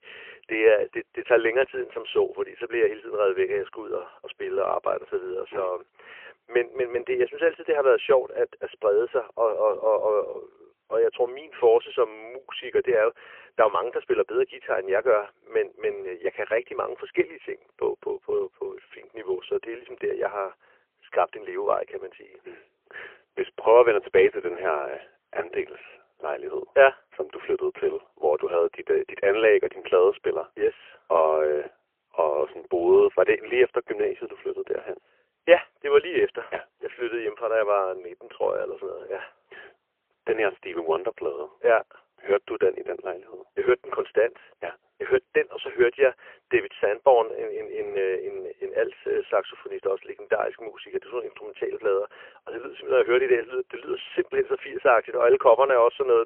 det, det, tager længere tid end som så, fordi så blev jeg hele tiden reddet væk, at jeg skulle ud og, og spille og arbejde osv. Og så, videre. så mm. Men, men, men det, jeg synes altid, det har været sjovt at, at sprede sig, og, og, og, og, og jeg tror, min force som musiker, det er jo, der er jo mange, der spiller bedre guitar, end jeg gør, men, men jeg kan rigtig mange forskellige ting på, på, på, på et fint niveau, så det er ligesom der, jeg har skabt din levevej, kan man sige. Mm. Hvis prøver at vende tilbage til den her andelslejlighed, ja. som du flyttede til, hvor du havde dit, dit anlæg og din pladespiller. Yes. Og og sådan boede. Var det lige efter gymnasiet, du flyttede derhen? Ja, det var lige efter. Ja. Jeg flyttede hjem fra da jeg var 19. Tror jeg eller sådan noget. Ja. Den her Stevie Wonder plade. Ja. Hørte du den i den lejlighed? Jeg hørte den konstant. Ja. Jeg hørte den, og så hørte jeg David Sandborn, en, en, en, en, en saxofonist også legendarisk musiker. Det er sådan nogle instrumentale plader. Og det lyder simpelthen, når jeg hørte det i dag, det lyder, det lyder simpelthen så 80 Og alle kopperne er også sådan noget